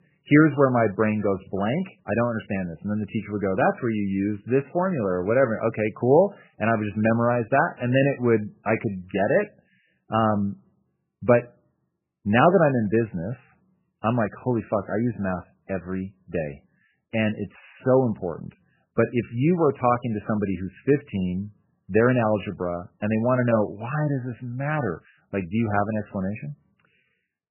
here's where my brain goes blank i don't understand this and then the teacher would go that's where you use this formula or whatever okay cool and i would just memorize that and then it would i could get it um, but now that i'm in business i'm like holy fuck i use math every day and it's so important but if you were talking to somebody who's 15 they're in algebra and they want to know why does this matter like do you have an explanation uh,